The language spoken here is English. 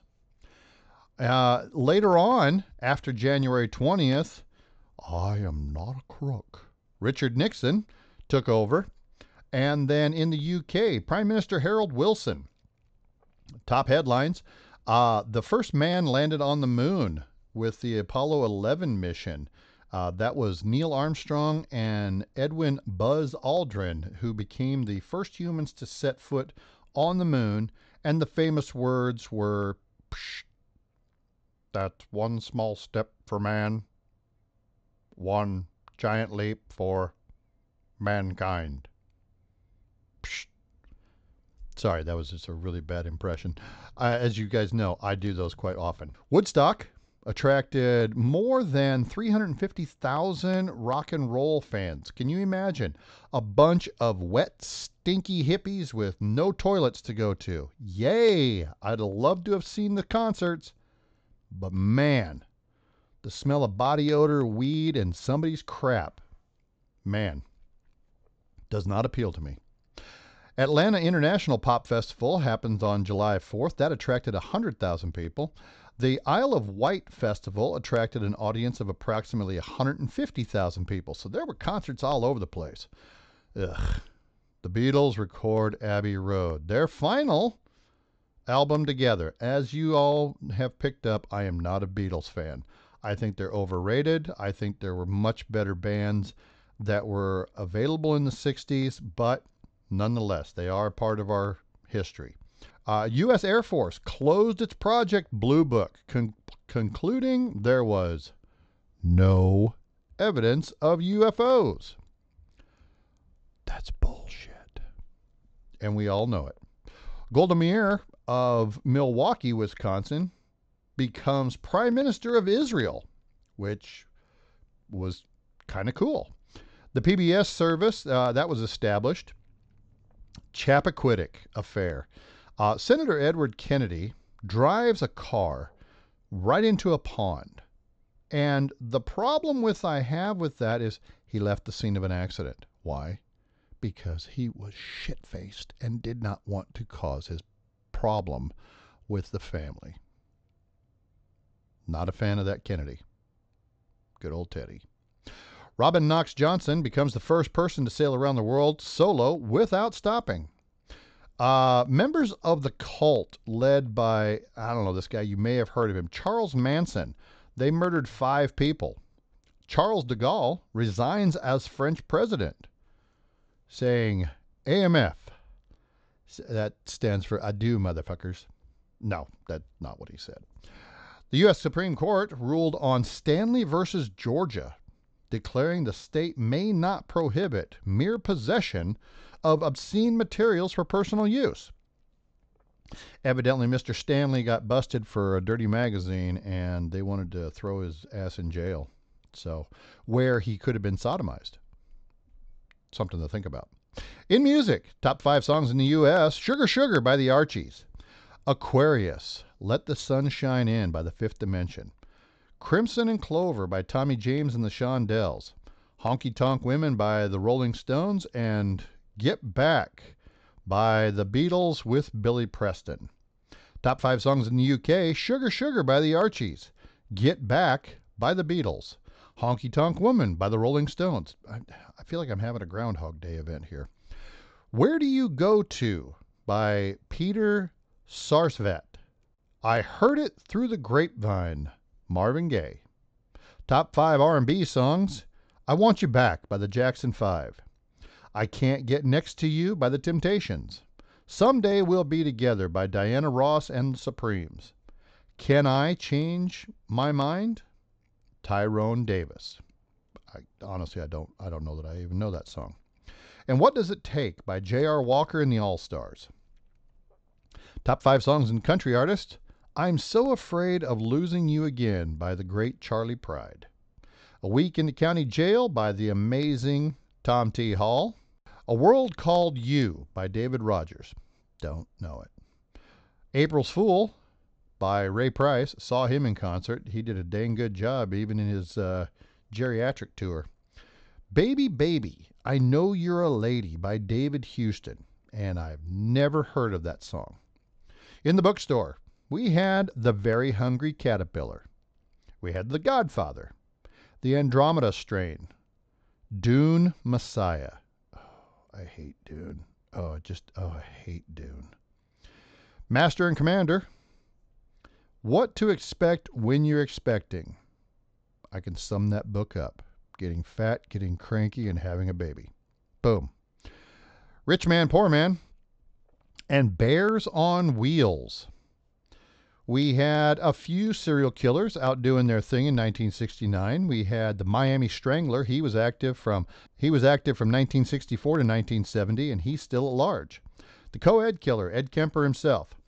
Uh, later on, after January twentieth, I am not a crook, Richard Nixon. Took over. And then in the UK, Prime Minister Harold Wilson. Top headlines. Uh, the first man landed on the moon with the Apollo 11 mission. Uh, that was Neil Armstrong and Edwin Buzz Aldrin, who became the first humans to set foot on the moon. And the famous words were Psh, that one small step for man, one giant leap for. Mankind. Psh. Sorry, that was just a really bad impression. Uh, as you guys know, I do those quite often. Woodstock attracted more than 350,000 rock and roll fans. Can you imagine? A bunch of wet, stinky hippies with no toilets to go to. Yay! I'd love to have seen the concerts, but man, the smell of body odor, weed, and somebody's crap. Man. Does not appeal to me. Atlanta International Pop Festival happens on July 4th. That attracted 100,000 people. The Isle of Wight Festival attracted an audience of approximately 150,000 people. So there were concerts all over the place. Ugh. The Beatles record Abbey Road, their final album together. As you all have picked up, I am not a Beatles fan. I think they're overrated. I think there were much better bands. That were available in the 60s, but nonetheless, they are part of our history. Uh, US Air Force closed its Project Blue Book, con- concluding there was no evidence of UFOs. That's bullshit. And we all know it. Golda Meir of Milwaukee, Wisconsin, becomes Prime Minister of Israel, which was kind of cool. The PBS service uh, that was established. Chappaquiddick affair. Uh, Senator Edward Kennedy drives a car right into a pond, and the problem with I have with that is he left the scene of an accident. Why? Because he was shit-faced and did not want to cause his problem with the family. Not a fan of that Kennedy. Good old Teddy. Robin Knox Johnson becomes the first person to sail around the world solo without stopping. Uh, members of the cult led by, I don't know, this guy, you may have heard of him, Charles Manson. They murdered five people. Charles de Gaulle resigns as French president, saying AMF. That stands for adieu, motherfuckers. No, that's not what he said. The U.S. Supreme Court ruled on Stanley versus Georgia. Declaring the state may not prohibit mere possession of obscene materials for personal use. Evidently, Mr. Stanley got busted for a dirty magazine and they wanted to throw his ass in jail. So, where he could have been sodomized. Something to think about. In music, top five songs in the U.S. Sugar, Sugar by the Archies, Aquarius, Let the Sun Shine In by the Fifth Dimension. Crimson and Clover by Tommy James and the Shondells. Honky Tonk Women by the Rolling Stones. And Get Back by the Beatles with Billy Preston. Top five songs in the UK Sugar Sugar by the Archies. Get Back by the Beatles. Honky Tonk Woman by the Rolling Stones. I, I feel like I'm having a Groundhog Day event here. Where Do You Go To by Peter Sarsvet. I heard it through the grapevine. Marvin Gaye, top five R&B songs: "I Want You Back" by the Jackson Five, "I Can't Get Next to You" by the Temptations, "Someday We'll Be Together" by Diana Ross and The Supremes, "Can I Change My Mind?" Tyrone Davis. I, honestly, I don't. I don't know that I even know that song. And "What Does It Take?" by J.R. Walker and the All Stars. Top five songs in country artists. I'm So Afraid of Losing You Again by the great Charlie Pride. A Week in the County Jail by the amazing Tom T. Hall. A World Called You by David Rogers. Don't know it. April's Fool by Ray Price. Saw him in concert. He did a dang good job even in his uh, geriatric tour. Baby, Baby, I Know You're a Lady by David Houston. And I've never heard of that song. In the Bookstore. We had the very hungry caterpillar. We had The Godfather. The Andromeda strain. Dune Messiah. Oh, I hate Dune. Oh, just oh, I hate Dune. Master and Commander. What to expect when you're expecting. I can sum that book up: getting fat, getting cranky and having a baby. Boom. Rich man, poor man and bears on wheels. We had a few serial killers out doing their thing in nineteen sixty nine. We had the Miami Strangler he was active from he was active from nineteen sixty four to nineteen seventy and he's still at large. The co ed killer, Ed Kemper himself,